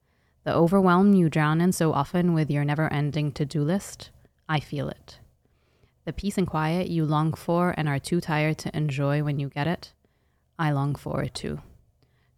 the overwhelm you drown in so often with your never ending to do list, I feel it. The peace and quiet you long for and are too tired to enjoy when you get it, I long for too.